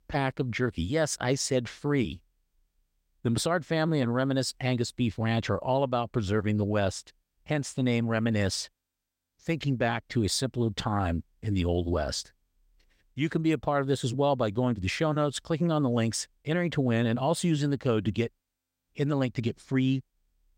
pack of jerky. Yes, I said free. The Massard family and Reminis Angus Beef Ranch are all about preserving the West, hence the name Reminis, thinking back to a simpler time in the Old West. You can be a part of this as well by going to the show notes, clicking on the links, entering to win and also using the code to get in the link to get free